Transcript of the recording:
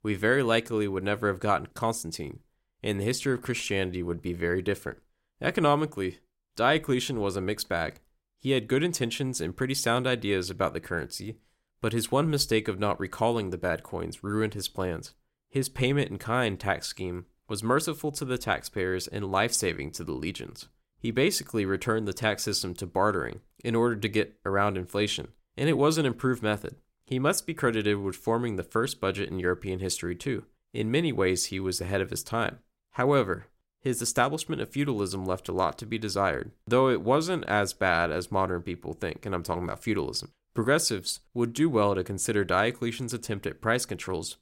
we very likely would never have gotten constantine and the history of christianity would be very different. economically diocletian was a mixed bag he had good intentions and pretty sound ideas about the currency but his one mistake of not recalling the bad coins ruined his plans. His payment in kind tax scheme was merciful to the taxpayers and life saving to the legions. He basically returned the tax system to bartering in order to get around inflation, and it was an improved method. He must be credited with forming the first budget in European history, too. In many ways, he was ahead of his time. However, his establishment of feudalism left a lot to be desired, though it wasn't as bad as modern people think, and I'm talking about feudalism. Progressives would do well to consider Diocletian's attempt at price controls